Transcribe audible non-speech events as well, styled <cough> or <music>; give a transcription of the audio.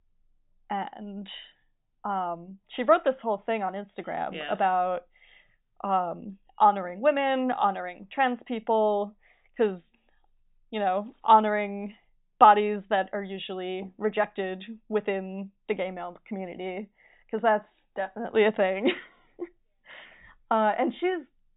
and um, she wrote this whole thing on instagram yes. about um, honoring women honoring trans people because you know honoring Bodies that are usually rejected within the gay male community, because that's definitely a thing. <laughs> uh, and she's